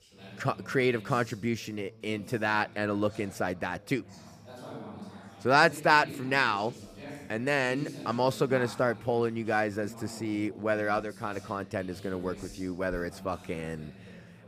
co- creative contribution into that and a look inside that too. So that's that for now. And then I'm also going to start polling you guys as to see whether other kind of content is going to work with you, whether it's fucking